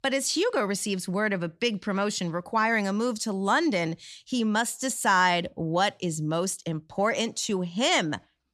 But as Hugo receives word of a big promotion requiring a move to London, he must decide what is most important to him.